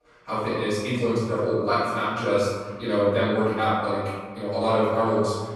how fitness influenced their whole life, not just, you know, them working out. Like, you know, a lot of Arnold's